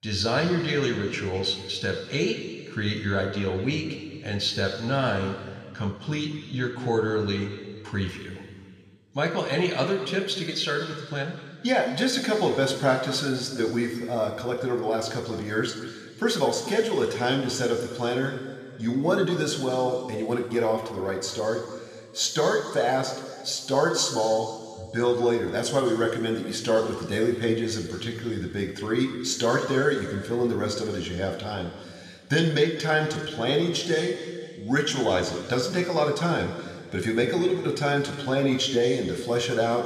design your daily rituals. Step eight, create your ideal week. And step nine, complete your quarterly preview. Michael, any other tips to get started with the planner? Yeah, just a couple of best practices that we've uh, collected over the last couple of years. First of all, schedule a time to set up the planner. You wanna do this well and you wanna get off to the right start. Start fast, start small. Build later. That's why we recommend that you start with the daily pages and particularly the big three. Start there. You can fill in the rest of it as you have time. Then make time to plan each day. Ritualize it. Doesn't take a lot of time, but if you make a little bit of time to plan each day and to flesh it out,